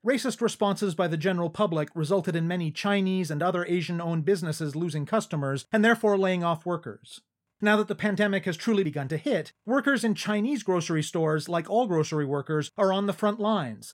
racist responses by the general public resulted in many Chinese and other Asian owned businesses losing customers and therefore laying off workers. Now that the pandemic has truly begun to hit, workers in Chinese grocery stores, like all grocery workers, are on the front lines,